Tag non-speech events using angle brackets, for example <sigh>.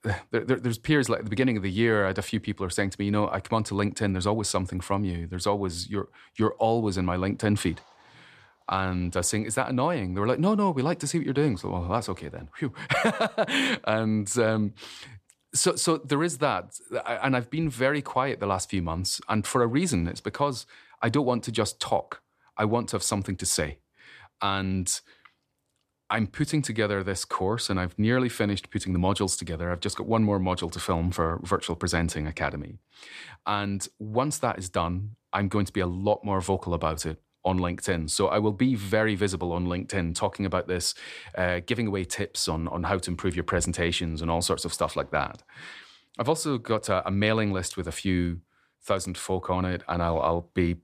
there's peers. Like at the beginning of the year, I had a few people are saying to me, you know, I come onto LinkedIn, there's always something from you. There's always you're, you're always in my LinkedIn feed. And i was saying, is that annoying? They were like, no, no, we like to see what you're doing. So well, that's okay then. Phew. <laughs> and um, so, so there is that. And I've been very quiet the last few months, and for a reason, it's because I don't want to just talk. I want to have something to say. And I'm putting together this course, and I've nearly finished putting the modules together. I've just got one more module to film for Virtual Presenting Academy. And once that is done, I'm going to be a lot more vocal about it on LinkedIn. So I will be very visible on LinkedIn, talking about this, uh, giving away tips on, on how to improve your presentations, and all sorts of stuff like that. I've also got a, a mailing list with a few thousand folk on it, and I'll, I'll be